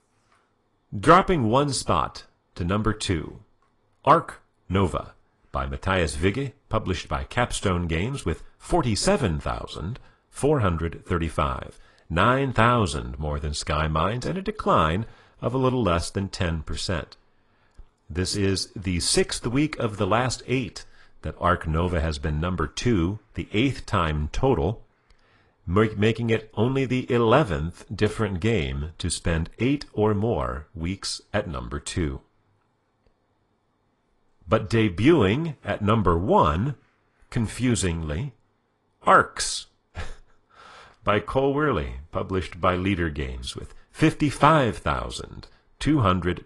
Dropping one spot to number two, Arc Nova by Matthias Vigge published by Capstone Games with 47,435 9,000 more than Sky Mines and a decline of a little less than 10%. This is the 6th week of the last 8 that Arc Nova has been number 2, the 8th time total, making it only the 11th different game to spend 8 or more weeks at number 2. But debuting at number one, confusingly, ARX by Cole Whirley, published by Leader Games with